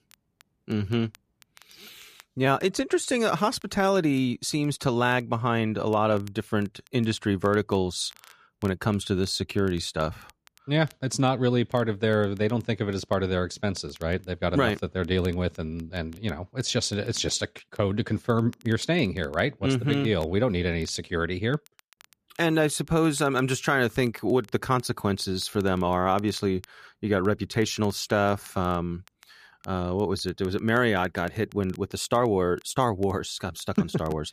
Hmm. Mm-hmm. Yeah, it's interesting that hospitality seems to lag behind a lot of different industry verticals when it comes to this security stuff. Yeah, it's not really part of their. They don't think of it as part of their expenses, right? They've got enough right. that they're dealing with, and and you know, it's just a, it's just a code to confirm you're staying here, right? What's mm-hmm. the big deal? We don't need any security here. And I suppose I'm um, I'm just trying to think what the consequences for them are. Obviously, you got reputational stuff. Um, uh, what was it? it was it Marriott got hit when with the Star Wars Star Wars? Got stuck on Star Wars